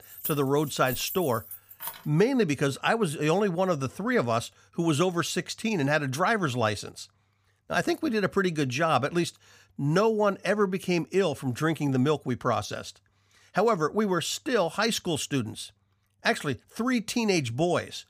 to the roadside store, mainly because I was the only one of the three of us who was over 16 and had a driver's license. Now, I think we did a pretty good job. At least, no one ever became ill from drinking the milk we processed however we were still high school students actually three teenage boys